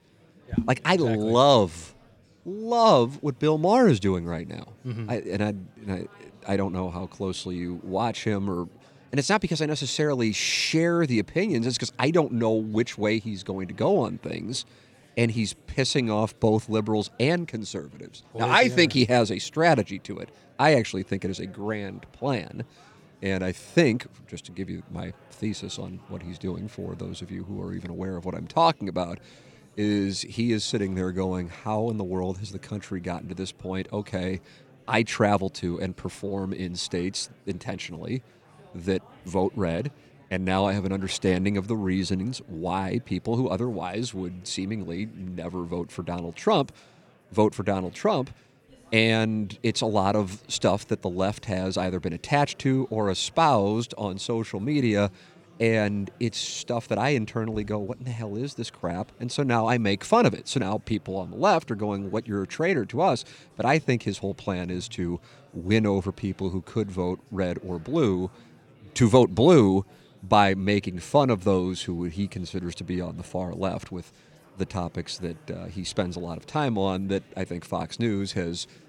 like exactly. I love, love what Bill Maher is doing right now. Mm-hmm. I, and, I, and I, I don't know how closely you watch him, or and it's not because I necessarily share the opinions. It's because I don't know which way he's going to go on things. And he's pissing off both liberals and conservatives. Boys now, I think he has a strategy to it. I actually think it is a grand plan. And I think, just to give you my thesis on what he's doing for those of you who are even aware of what I'm talking about, is he is sitting there going, How in the world has the country gotten to this point? Okay, I travel to and perform in states intentionally that vote red. And now I have an understanding of the reasons why people who otherwise would seemingly never vote for Donald Trump vote for Donald Trump. And it's a lot of stuff that the left has either been attached to or espoused on social media. And it's stuff that I internally go, What in the hell is this crap? And so now I make fun of it. So now people on the left are going, What, you're a traitor to us? But I think his whole plan is to win over people who could vote red or blue to vote blue. By making fun of those who he considers to be on the far left with the topics that uh, he spends a lot of time on, that I think Fox News has